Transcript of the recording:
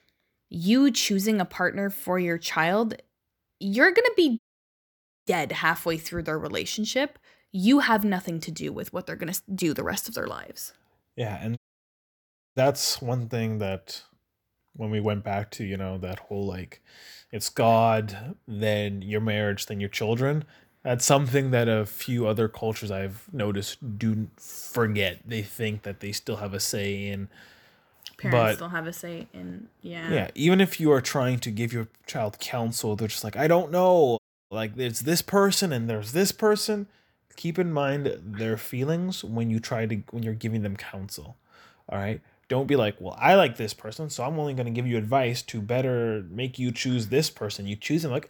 you choosing a partner for your child you're going to be dead halfway through their relationship. You have nothing to do with what they're going to do the rest of their lives. Yeah. And that's one thing that when we went back to, you know, that whole like, it's God, then your marriage, then your children. That's something that a few other cultures I've noticed do forget. They think that they still have a say in. Parents don't have a say in, yeah. Yeah. Even if you are trying to give your child counsel, they're just like, I don't know. Like, there's this person and there's this person. Keep in mind their feelings when you try to, when you're giving them counsel. All right. Don't be like, well, I like this person. So I'm only going to give you advice to better make you choose this person. You choose them like,